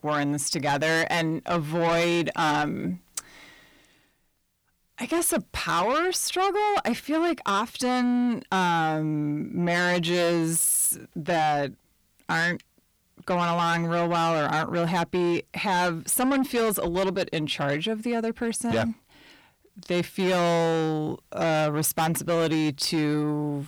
we're in this together and avoid um I guess a power struggle, I feel like often um, marriages that aren't going along real well or aren't real happy have someone feels a little bit in charge of the other person yeah. they feel a responsibility to